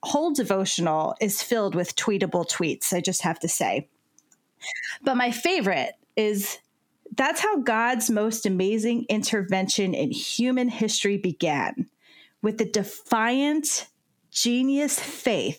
whole devotional is filled with tweetable tweets, I just have to say. But my favorite is that's how God's most amazing intervention in human history began with the defiant, genius